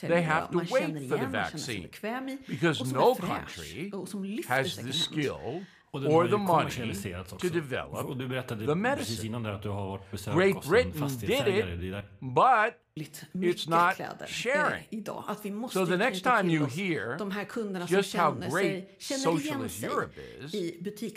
they have to wait for the vaccine because no country has the skill or the money to develop the medicine great britain did it but it's not sharing so, the next time you hear just how great socialist Europe is,